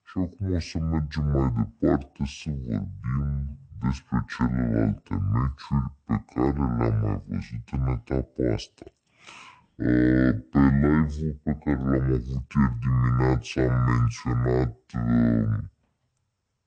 și acum o să mergem mai departe să vorbim despre celelalte meciuri pe care le-am mai văzut în etapa asta. Pe live-ul pe care l-am avut ieri dimineața am menționat